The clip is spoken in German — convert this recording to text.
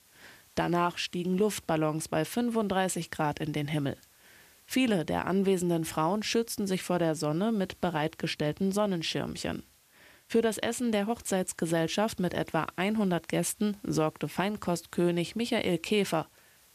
Danach stiegen Luftballons bei 35 Grad in den Himmel. Viele der anwesenden Frauen schützten sich vor der Sonne mit bereitgestellten Sonnenschirmchen. Für das Essen der Hochzeitsgesellschaft mit etwa 100 Gästen sorgte Feinkostkönig Michael Käfer.